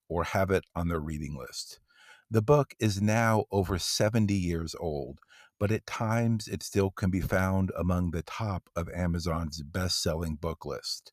or have it on their reading list. The book is now over 70 years old, but at times it still can be found among the top of Amazon's best selling book list.